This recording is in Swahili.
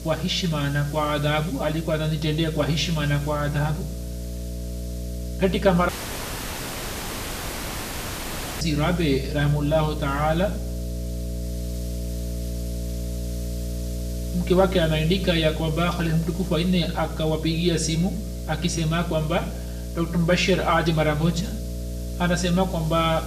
hishima na kwa adhabu alikuwa ananitendea kwa heshima na kwa adhabu katika maradhi khalifatulmasihi rabe rahmahu llahu taala mke wake ya kwamba kalifa mtukufu wa inne akawapigia simu akisema kwamba dr mbashir adi mara moja anasema kwamba